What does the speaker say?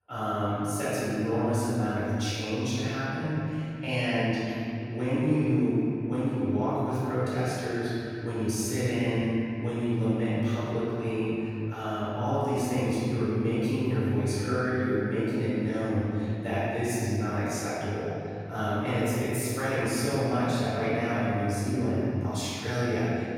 um, sets an enormous amount of change to happen and when you when you walk with protesters when you sit in when you lament publicly um, all of these things, you're making your voice heard. You're making it known that this is not acceptable, um, and it's it's spreading so much that right now in New Zealand, Australia,